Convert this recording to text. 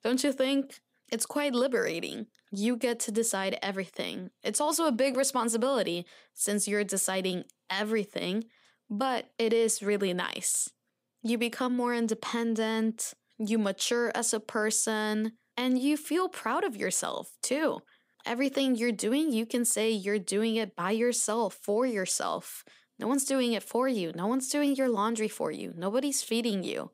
don't you think? It's quite liberating. You get to decide everything. It's also a big responsibility since you're deciding everything, but it is really nice. You become more independent, you mature as a person, and you feel proud of yourself too. Everything you're doing, you can say you're doing it by yourself for yourself. No one's doing it for you. No one's doing your laundry for you. Nobody's feeding you.